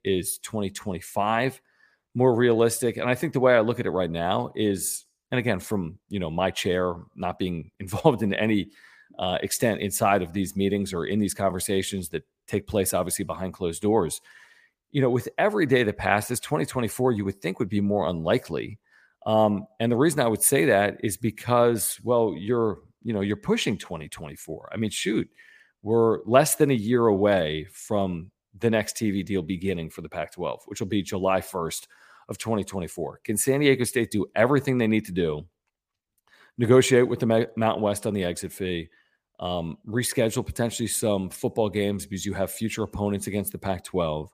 is 2025 more realistic and i think the way i look at it right now is and again from you know my chair not being involved in any uh, extent inside of these meetings or in these conversations that take place obviously behind closed doors you know with every day that passes 2024 you would think would be more unlikely um and the reason i would say that is because well you're you know, you're pushing 2024. I mean, shoot, we're less than a year away from the next TV deal beginning for the Pac 12, which will be July 1st of 2024. Can San Diego State do everything they need to do? Negotiate with the Mountain West on the exit fee, um, reschedule potentially some football games because you have future opponents against the Pac 12,